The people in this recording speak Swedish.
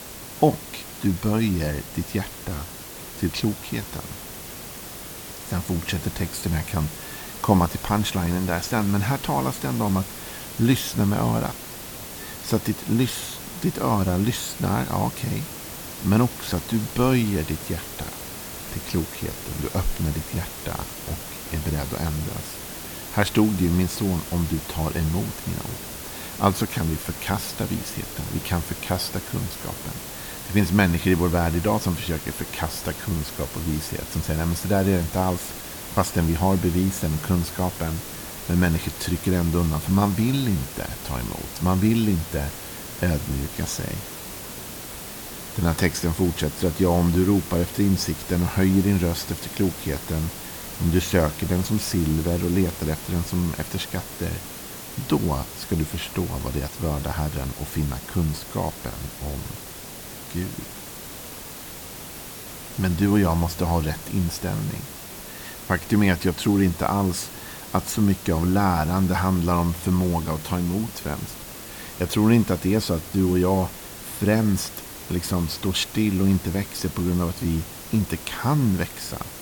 och du böjer ditt hjärta till klokheten. Sen fortsätter texten, jag kan komma till punchlinen där sen. Men här talas det ändå om att lyssna med örat. Så att ditt, lys- ditt öra lyssnar, ja, okej. Okay. Men också att du böjer ditt hjärta till klokheten. Du öppnar ditt hjärta och är beredd att ändras. Här stod det ju min son om du tar emot mina ord. Alltså kan vi förkasta visheten. Vi kan förkasta kunskapen. Det finns människor i vår värld idag som försöker förkasta kunskap och vishet. Som säger nej att sådär är det inte alls. Fastän vi har bevisen och kunskapen. Men människor trycker ändå undan. För man vill inte ta emot. Man vill inte ödmjuka sig. Den här texten fortsätter att jag om du ropar efter insikten och höjer din röst efter klokheten om du söker den som silver och letar efter den som efter skatter då ska du förstå vad det är att värda Herren och finna kunskapen om Gud. Men du och jag måste ha rätt inställning. Faktum är att jag tror inte alls att så mycket av lärande handlar om förmåga att ta emot främst. Jag tror inte att det är så att du och jag främst Liksom står still och inte växer på grund av att vi inte kan växa.